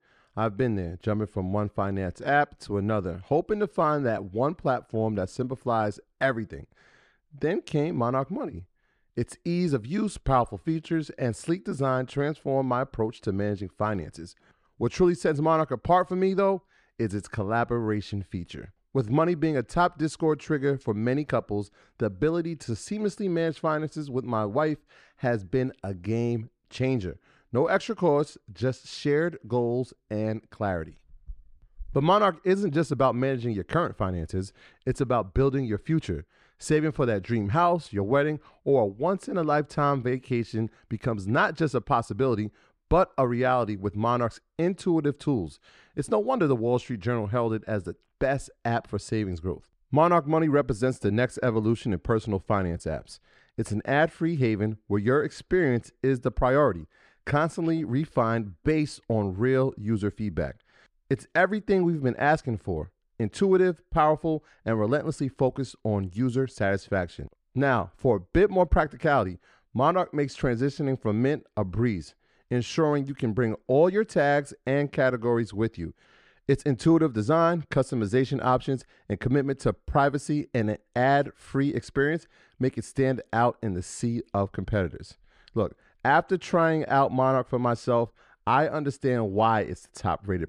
I've been there, jumping from one finance app to another, hoping to find that one platform that simplifies everything. Then came Monarch Money. Its ease of use, powerful features, and sleek design transformed my approach to managing finances. What truly sets Monarch apart for me, though, is its collaboration feature. With money being a top Discord trigger for many couples, the ability to seamlessly manage finances with my wife has been a game changer. No extra costs, just shared goals and clarity. But Monarch isn't just about managing your current finances, it's about building your future. Saving for that dream house, your wedding, or a once in a lifetime vacation becomes not just a possibility. But a reality with Monarch's intuitive tools. It's no wonder the Wall Street Journal held it as the best app for savings growth. Monarch Money represents the next evolution in personal finance apps. It's an ad free haven where your experience is the priority, constantly refined based on real user feedback. It's everything we've been asking for intuitive, powerful, and relentlessly focused on user satisfaction. Now, for a bit more practicality, Monarch makes transitioning from Mint a breeze ensuring you can bring all your tags and categories with you. Its intuitive design, customization options, and commitment to privacy and an ad-free experience make it stand out in the sea of competitors. Look, after trying out Monarch for myself, I understand why it's the